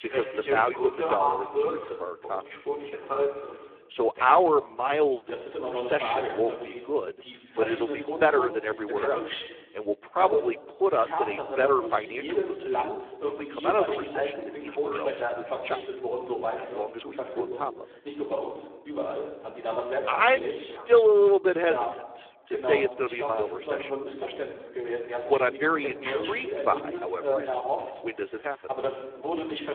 because of the value of the dollar and the strength of our economy. So, our mild recession won't be good, but it'll be better than everywhere else and will probably put us in a better financial position when we come out of the recession than anywhere else, including China, as long as we keep on top of it. I'm still a little bit hesitant to say it's going to be a mild recession. What I'm very intrigued by, however, is when does it happen?